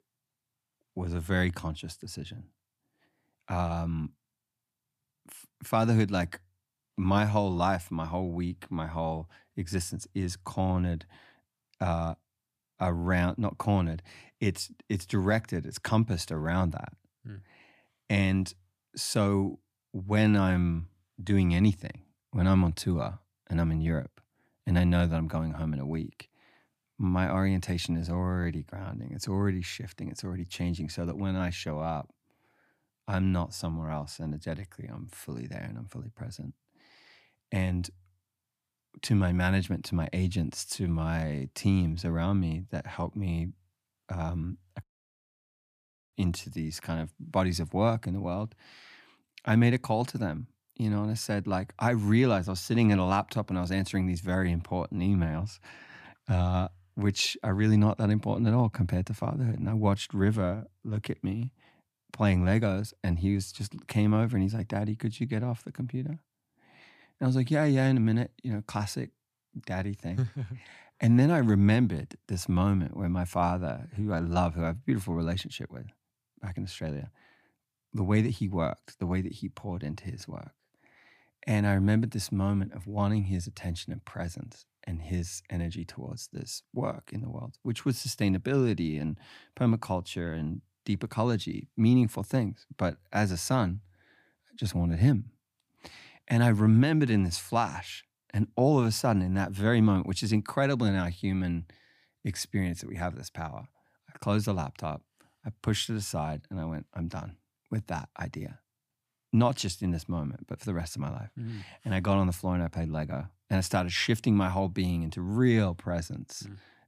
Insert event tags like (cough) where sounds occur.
was a very conscious decision. Um, f- fatherhood, like my whole life, my whole week, my whole existence is cornered uh, around, not cornered, it's, it's directed, it's compassed around that. Mm. And so when I'm doing anything, when I'm on tour and I'm in Europe and I know that I'm going home in a week, my orientation is already grounding, it's already shifting, it's already changing, so that when I show up, I'm not somewhere else energetically, I'm fully there, and I'm fully present. and to my management, to my agents, to my teams around me that helped me um, accomplish into these kind of bodies of work in the world, I made a call to them, you know, and I said, like I realized I was sitting at a laptop and I was answering these very important emails, uh, which are really not that important at all compared to fatherhood. and I watched River look at me. Playing Legos, and he was just came over and he's like, Daddy, could you get off the computer? And I was like, Yeah, yeah, in a minute, you know, classic daddy thing. (laughs) and then I remembered this moment where my father, who I love, who I have a beautiful relationship with back in Australia, the way that he worked, the way that he poured into his work. And I remembered this moment of wanting his attention and presence and his energy towards this work in the world, which was sustainability and permaculture and. Deep ecology, meaningful things. But as a son, I just wanted him. And I remembered in this flash, and all of a sudden, in that very moment, which is incredible in our human experience that we have this power, I closed the laptop, I pushed it aside, and I went, I'm done with that idea. Not just in this moment, but for the rest of my life. Mm. And I got on the floor and I played Lego, and I started shifting my whole being into real presence, mm.